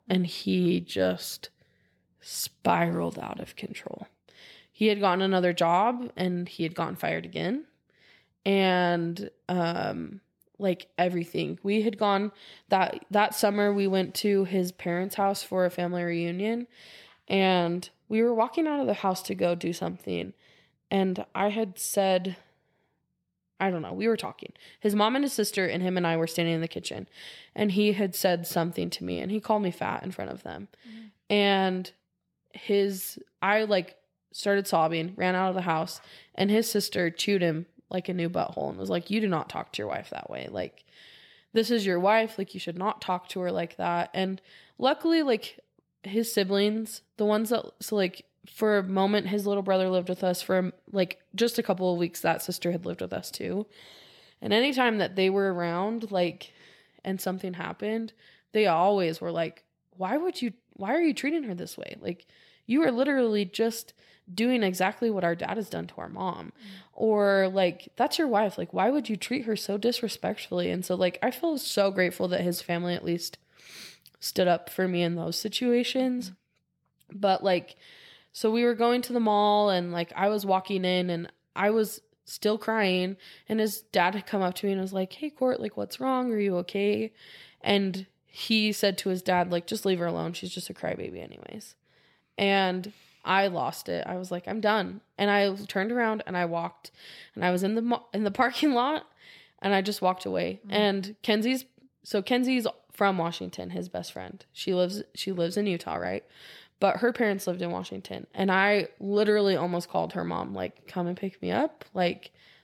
and he just spiraled out of control. He had gotten another job and he had gotten fired again. And, um, like everything. We had gone that that summer we went to his parents' house for a family reunion and we were walking out of the house to go do something and I had said I don't know, we were talking. His mom and his sister and him and I were standing in the kitchen and he had said something to me and he called me fat in front of them. Mm-hmm. And his I like started sobbing, ran out of the house and his sister chewed him like a new butthole and was like you do not talk to your wife that way like this is your wife like you should not talk to her like that and luckily like his siblings the ones that so like for a moment his little brother lived with us for like just a couple of weeks that sister had lived with us too and anytime that they were around like and something happened they always were like why would you why are you treating her this way like you are literally just doing exactly what our dad has done to our mom or like that's your wife like why would you treat her so disrespectfully and so like i feel so grateful that his family at least stood up for me in those situations but like so we were going to the mall and like i was walking in and i was still crying and his dad had come up to me and was like hey court like what's wrong are you okay and he said to his dad like just leave her alone she's just a crybaby anyways and I lost it. I was like, I'm done. And I turned around and I walked and I was in the, mo- in the parking lot and I just walked away. Mm-hmm. And Kenzie's, so Kenzie's from Washington, his best friend. She lives, she lives in Utah, right? But her parents lived in Washington. And I literally almost called her mom, like, come and pick me up. Like,